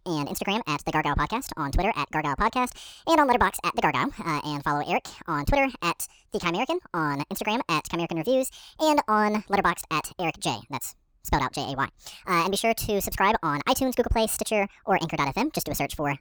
and Instagram at The Gargoyle Podcast, on Twitter at Gargoyle Podcast, and on Letterboxd at The Gargoyle. Uh, and follow Eric on Twitter at The Chimerican, on Instagram at Chimerican Reviews, and on Letterboxd at Eric J. That's spelled out J-A-Y. Uh, and be sure to subscribe on iTunes, Google Play, Stitcher, or Anchor.fm. Just do a search for